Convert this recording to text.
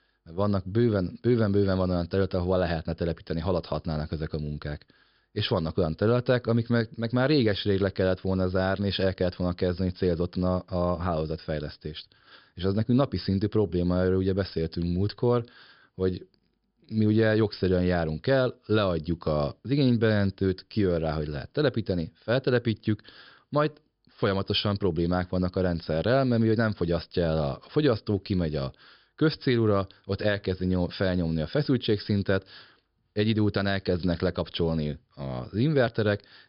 Mert vannak bőven, bőven, bőven, van olyan terület, ahol lehetne telepíteni, haladhatnának ezek a munkák. És vannak olyan területek, amik meg, meg már réges rég le kellett volna zárni, és el kellett volna kezdeni célzottan a, a hálózatfejlesztést. És az nekünk napi szintű probléma, erről ugye beszéltünk múltkor, hogy mi ugye jogszerűen járunk el, leadjuk az igénybejelentőt, kijön rá, hogy lehet telepíteni, feltelepítjük, majd folyamatosan problémák vannak a rendszerrel, mert mivel nem fogyasztja el a fogyasztó, kimegy a közcélúra, ott elkezdi felnyomni a feszültségszintet, egy idő után elkezdnek lekapcsolni az inverterek.